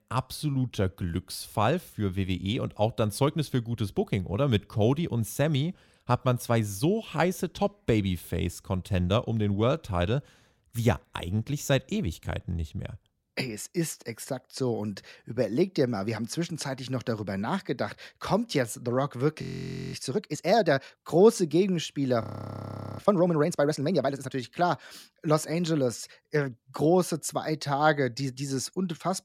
absoluter glücksfall für wwe und auch dann zeugnis für gutes booking, oder mit cody und sammy hat man zwei so heiße top babyface-contender um den world title wie ja eigentlich seit ewigkeiten nicht mehr. Hey, es ist exakt so. Und überlegt dir mal, wir haben zwischenzeitlich noch darüber nachgedacht. Kommt jetzt The Rock wirklich zurück? Ist er der große Gegenspieler von Roman Reigns bei WrestleMania? Weil es ist natürlich klar, Los Angeles, äh, große zwei Tage, die, dieses